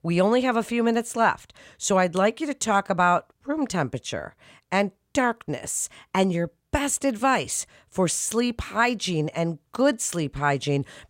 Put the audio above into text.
we only have a few minutes left so i'd like you to talk about room temperature and Darkness and your best advice for sleep hygiene and good sleep hygiene